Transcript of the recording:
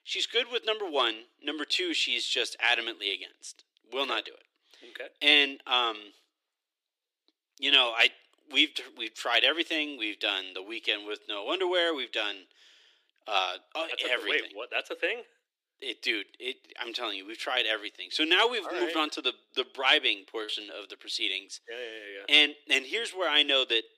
She's good with number one. Number two, she's just adamantly against. Will not do it. Okay. And um. You know, I we've we've tried everything. We've done the weekend with no underwear. We've done uh That's everything. A, wait, what? That's a thing. It, dude. It. I'm telling you, we've tried everything. So now we've All moved right. on to the the bribing portion of the proceedings. Yeah, yeah, yeah. And and here's where I know that